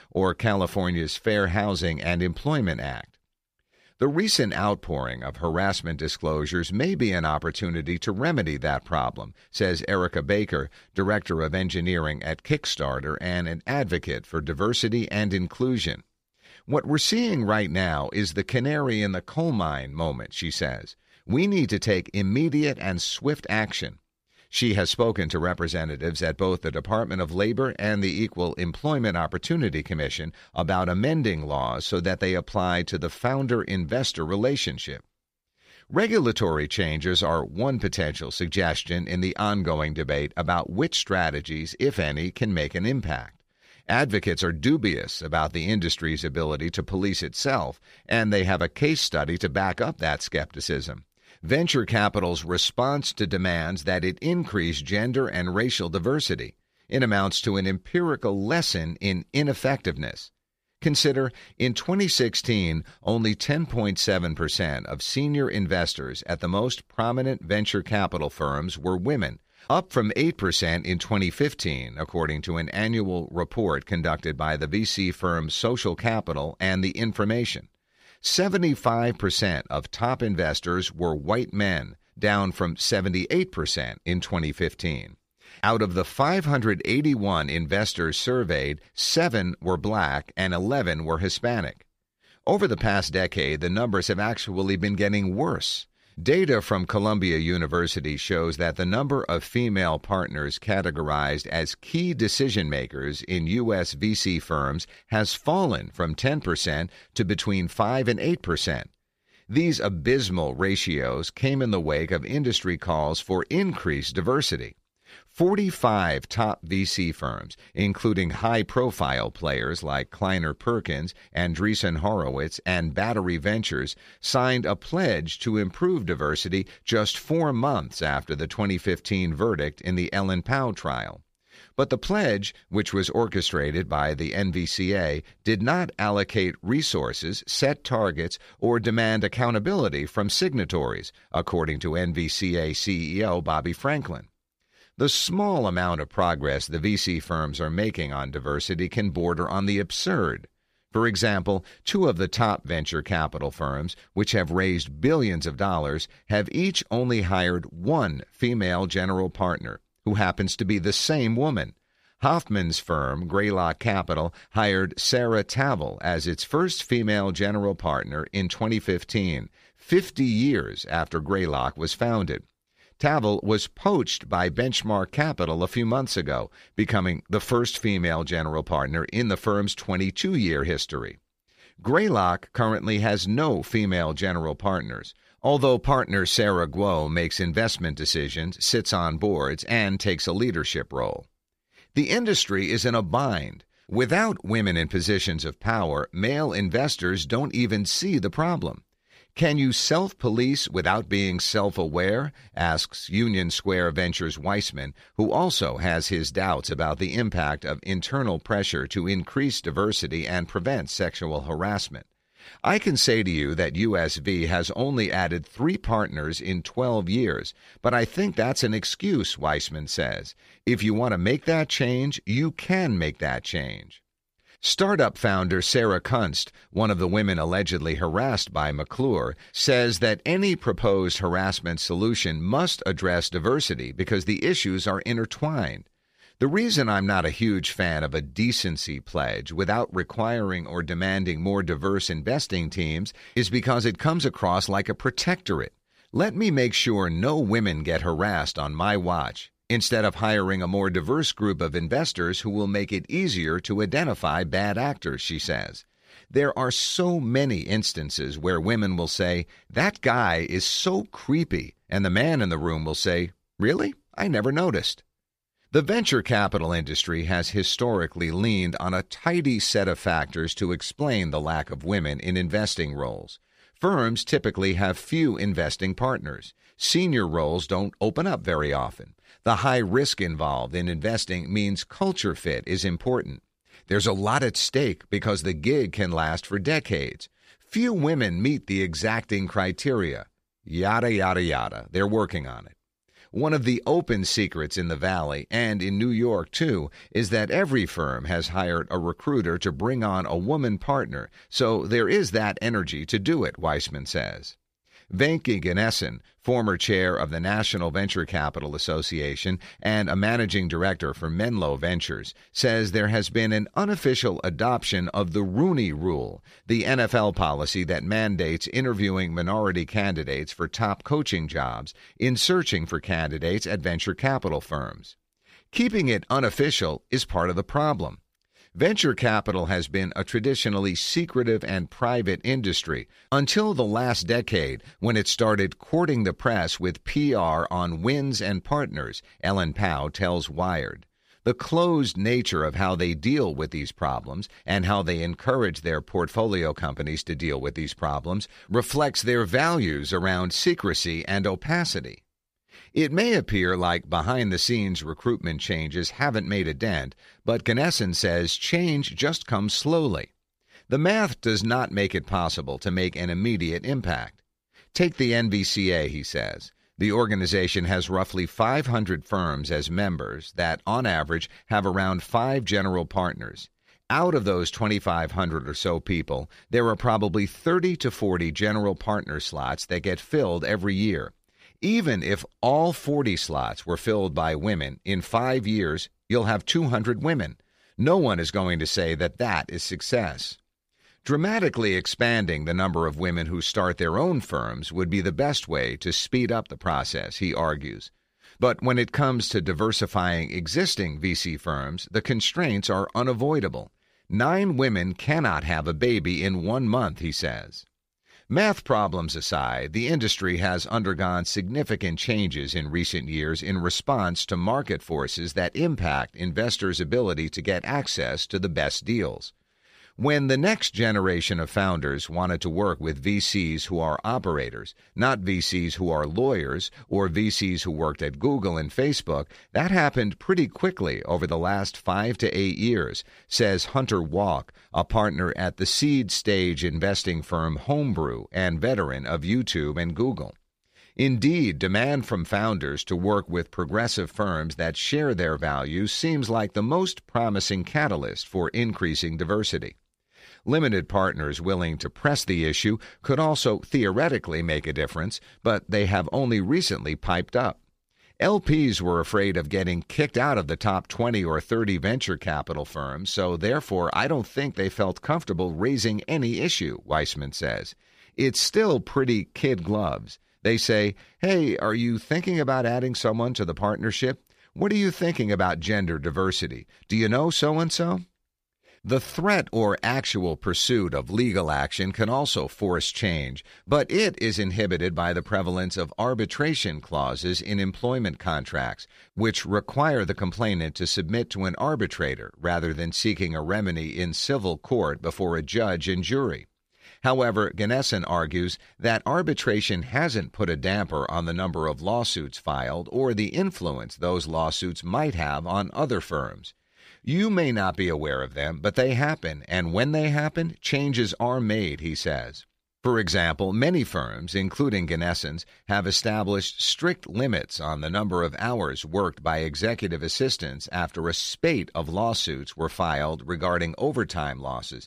or California's Fair Housing and Employment Act. The recent outpouring of harassment disclosures may be an opportunity to remedy that problem, says Erica Baker, Director of Engineering at Kickstarter and an advocate for diversity and inclusion. What we're seeing right now is the canary in the coal mine moment, she says. We need to take immediate and swift action. She has spoken to representatives at both the Department of Labor and the Equal Employment Opportunity Commission about amending laws so that they apply to the founder-investor relationship. Regulatory changes are one potential suggestion in the ongoing debate about which strategies, if any, can make an impact. Advocates are dubious about the industry's ability to police itself, and they have a case study to back up that skepticism venture capital's response to demands that it increase gender and racial diversity it amounts to an empirical lesson in ineffectiveness consider in 2016 only 10.7 percent of senior investors at the most prominent venture capital firms were women up from 8 percent in 2015 according to an annual report conducted by the vc firm social capital and the information 75% of top investors were white men, down from 78% in 2015. Out of the 581 investors surveyed, 7 were black and 11 were Hispanic. Over the past decade, the numbers have actually been getting worse. Data from Columbia University shows that the number of female partners categorized as key decision makers in U.S. VC firms has fallen from 10% to between 5 and 8%. These abysmal ratios came in the wake of industry calls for increased diversity. 45 top VC firms, including high profile players like Kleiner Perkins, Andreessen Horowitz, and Battery Ventures, signed a pledge to improve diversity just four months after the 2015 verdict in the Ellen Powell trial. But the pledge, which was orchestrated by the NVCA, did not allocate resources, set targets, or demand accountability from signatories, according to NVCA CEO Bobby Franklin. The small amount of progress the VC firms are making on diversity can border on the absurd. For example, two of the top venture capital firms, which have raised billions of dollars, have each only hired one female general partner, who happens to be the same woman. Hoffman's firm, Greylock Capital, hired Sarah Tavel as its first female general partner in 2015, 50 years after Greylock was founded. Tavel was poached by Benchmark Capital a few months ago, becoming the first female general partner in the firm's 22 year history. Greylock currently has no female general partners, although partner Sarah Guo makes investment decisions, sits on boards, and takes a leadership role. The industry is in a bind. Without women in positions of power, male investors don't even see the problem. Can you self police without being self aware? Asks Union Square Ventures Weissman, who also has his doubts about the impact of internal pressure to increase diversity and prevent sexual harassment. I can say to you that USV has only added three partners in 12 years, but I think that's an excuse, Weissman says. If you want to make that change, you can make that change. Startup founder Sarah Kunst, one of the women allegedly harassed by McClure, says that any proposed harassment solution must address diversity because the issues are intertwined. The reason I'm not a huge fan of a decency pledge without requiring or demanding more diverse investing teams is because it comes across like a protectorate. Let me make sure no women get harassed on my watch. Instead of hiring a more diverse group of investors who will make it easier to identify bad actors, she says. There are so many instances where women will say, That guy is so creepy, and the man in the room will say, Really? I never noticed. The venture capital industry has historically leaned on a tidy set of factors to explain the lack of women in investing roles. Firms typically have few investing partners, senior roles don't open up very often. The high risk involved in investing means culture fit is important. There's a lot at stake because the gig can last for decades. Few women meet the exacting criteria. Yada, yada, yada. They're working on it. One of the open secrets in the Valley, and in New York too, is that every firm has hired a recruiter to bring on a woman partner, so there is that energy to do it, Weissman says. Venky Ganesan, former chair of the National Venture Capital Association and a managing director for Menlo Ventures, says there has been an unofficial adoption of the Rooney Rule, the NFL policy that mandates interviewing minority candidates for top coaching jobs in searching for candidates at venture capital firms. Keeping it unofficial is part of the problem. Venture capital has been a traditionally secretive and private industry until the last decade when it started courting the press with PR on wins and partners, Ellen Powell tells Wired. The closed nature of how they deal with these problems and how they encourage their portfolio companies to deal with these problems reflects their values around secrecy and opacity. It may appear like behind the scenes recruitment changes haven't made a dent, but Gnessen says change just comes slowly. The math does not make it possible to make an immediate impact. Take the NVCA, he says. The organization has roughly 500 firms as members that on average have around five general partners. Out of those 2500 or so people, there are probably 30 to 40 general partner slots that get filled every year. Even if all 40 slots were filled by women, in five years you'll have 200 women. No one is going to say that that is success. Dramatically expanding the number of women who start their own firms would be the best way to speed up the process, he argues. But when it comes to diversifying existing VC firms, the constraints are unavoidable. Nine women cannot have a baby in one month, he says. Math problems aside, the industry has undergone significant changes in recent years in response to market forces that impact investors' ability to get access to the best deals. When the next generation of founders wanted to work with VCs who are operators, not VCs who are lawyers or VCs who worked at Google and Facebook, that happened pretty quickly over the last five to eight years, says Hunter Walk, a partner at the seed stage investing firm Homebrew and veteran of YouTube and Google indeed demand from founders to work with progressive firms that share their values seems like the most promising catalyst for increasing diversity limited partners willing to press the issue could also theoretically make a difference but they have only recently piped up lps were afraid of getting kicked out of the top 20 or 30 venture capital firms so therefore i don't think they felt comfortable raising any issue weisman says it's still pretty kid gloves they say, Hey, are you thinking about adding someone to the partnership? What are you thinking about gender diversity? Do you know so and so? The threat or actual pursuit of legal action can also force change, but it is inhibited by the prevalence of arbitration clauses in employment contracts, which require the complainant to submit to an arbitrator rather than seeking a remedy in civil court before a judge and jury. However, Gennessen argues that arbitration hasn't put a damper on the number of lawsuits filed or the influence those lawsuits might have on other firms. You may not be aware of them, but they happen, and when they happen, changes are made, he says. For example, many firms, including Ganesans, have established strict limits on the number of hours worked by executive assistants after a spate of lawsuits were filed regarding overtime losses,